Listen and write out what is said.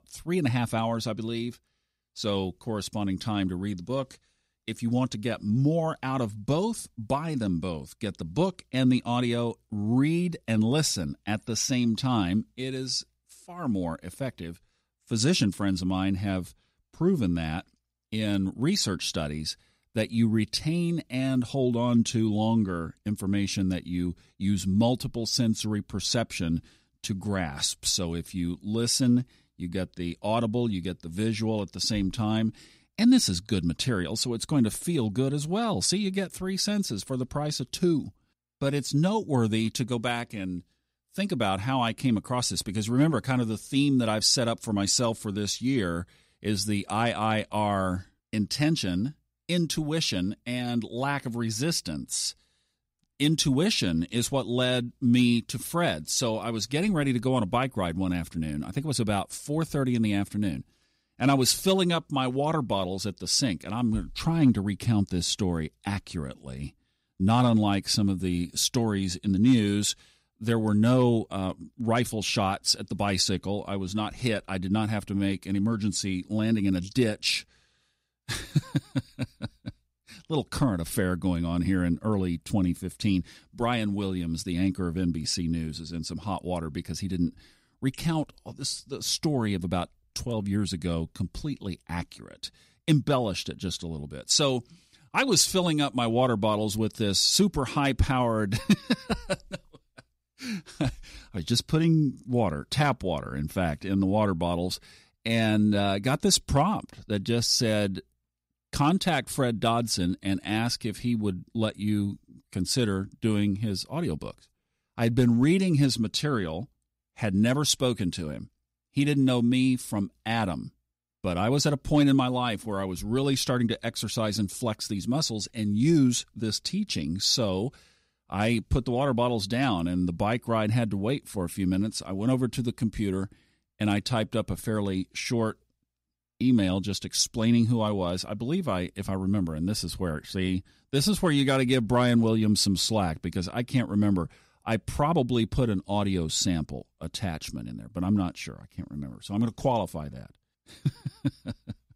three and a half hours, I believe. So, corresponding time to read the book. If you want to get more out of both, buy them both. Get the book and the audio. Read and listen at the same time. It is far more effective. Physician friends of mine have proven that in research studies. That you retain and hold on to longer information that you use multiple sensory perception to grasp. So, if you listen, you get the audible, you get the visual at the same time. And this is good material, so it's going to feel good as well. See, you get three senses for the price of two. But it's noteworthy to go back and think about how I came across this because remember, kind of the theme that I've set up for myself for this year is the IIR intention intuition and lack of resistance intuition is what led me to fred so i was getting ready to go on a bike ride one afternoon i think it was about 4:30 in the afternoon and i was filling up my water bottles at the sink and i'm trying to recount this story accurately not unlike some of the stories in the news there were no uh, rifle shots at the bicycle i was not hit i did not have to make an emergency landing in a ditch a little current affair going on here in early 2015. Brian Williams, the anchor of NBC News, is in some hot water because he didn't recount all this the story of about 12 years ago completely accurate. Embellished it just a little bit. So I was filling up my water bottles with this super high powered. I was just putting water, tap water, in fact, in the water bottles, and uh, got this prompt that just said. Contact Fred Dodson and ask if he would let you consider doing his audiobooks. I'd been reading his material, had never spoken to him. He didn't know me from Adam, but I was at a point in my life where I was really starting to exercise and flex these muscles and use this teaching. So I put the water bottles down, and the bike ride had to wait for a few minutes. I went over to the computer and I typed up a fairly short email just explaining who i was i believe i if i remember and this is where see this is where you got to give brian williams some slack because i can't remember i probably put an audio sample attachment in there but i'm not sure i can't remember so i'm going to qualify that